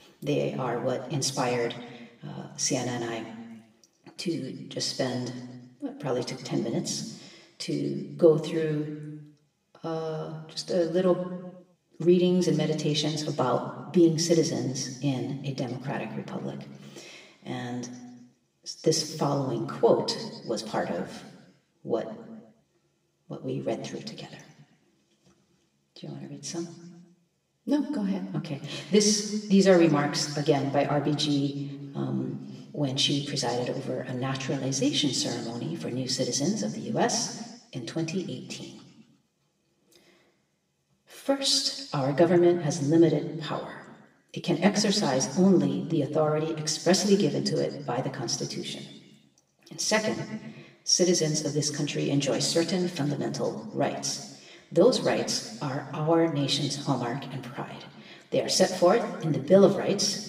They are what inspired uh, Sienna and I to just spend, well, it probably took 10 minutes, to go through uh, just a little readings and meditations about being citizens in a democratic republic. And this following quote was part of. What, what we read through together. Do you want to read some? No, go ahead. Okay. This, these are remarks, again, by RBG um, when she presided over a naturalization ceremony for new citizens of the US in 2018. First, our government has limited power, it can exercise only the authority expressly given to it by the Constitution. And second, Citizens of this country enjoy certain fundamental rights. Those rights are our nation's hallmark and pride. They are set forth in the Bill of Rights